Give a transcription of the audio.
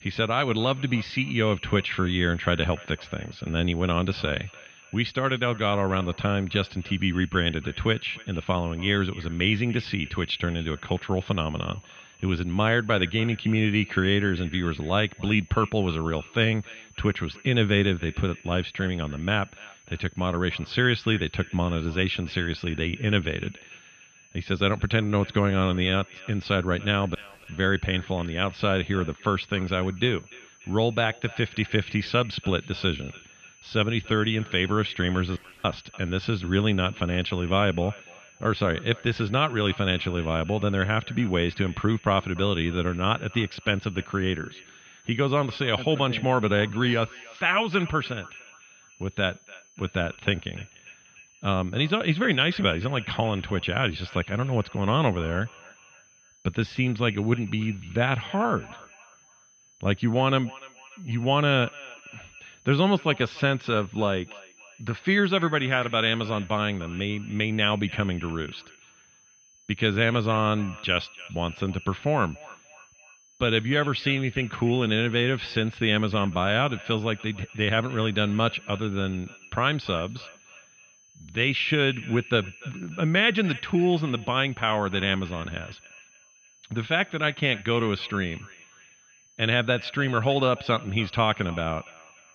He said, I would love to be CEO of Twitch for a year and try to help fix things. And then he went on to say, We started Elgato around the time Justin TV rebranded to Twitch. In the following years, it was amazing to see Twitch turn into a cultural phenomenon it was admired by the gaming community creators and viewers alike bleed purple was a real thing twitch was innovative they put live streaming on the map they took moderation seriously they took monetization seriously they innovated he says i don't pretend to know what's going on on the out- inside right now but very painful on the outside here are the first things i would do roll back the 50 50 sub split decision 70 30 in favor of streamers is must and this is really not financially viable or sorry if this is not really financially viable then there have to be ways to improve profitability that are not at the expense of the creators he goes on to say a That's whole funny. bunch more but i agree a thousand percent with that with that thinking um and he's he's very nice about it he's not like calling twitch out he's just like i don't know what's going on over there but this seems like it wouldn't be that hard like you want to you want to there's almost like a sense of like the fears everybody had about Amazon buying them may, may now be coming to roost because Amazon just wants them to perform. But have you ever seen anything cool and innovative since the Amazon buyout? It feels like they, they haven't really done much other than prime subs. They should, with the, imagine the tools and the buying power that Amazon has. The fact that I can't go to a stream and have that streamer hold up something he's talking about.